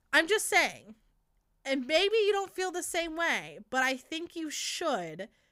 I'm just saying. And maybe you don't feel the same way, but I think you should